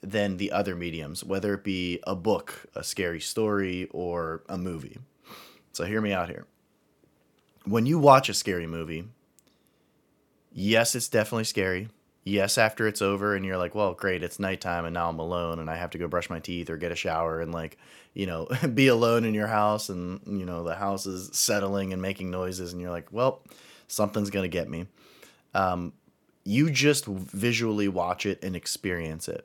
than the other mediums whether it be a book a scary story or a movie so hear me out here when you watch a scary movie yes it's definitely scary yes after it's over and you're like well great it's nighttime and now i'm alone and i have to go brush my teeth or get a shower and like you know be alone in your house and you know the house is settling and making noises and you're like well something's gonna get me um, you just visually watch it and experience it